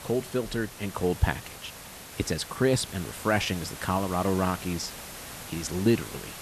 cold filtered, and cold packaged. It's as crisp and refreshing as the Colorado Rockies. It is literally